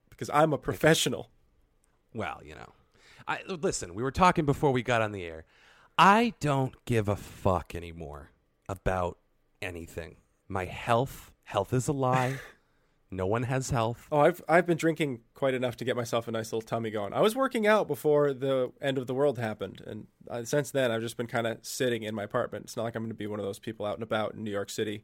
because I'm a professional. Okay. Well, you know, I, listen. We were talking before we got on the air. I don't give a fuck anymore about anything. My health—health health is a lie. no one has health. Oh, I've, I've been drinking quite enough to get myself a nice little tummy going. I was working out before the end of the world happened, and I, since then I've just been kind of sitting in my apartment. It's not like I'm going to be one of those people out and about in New York City.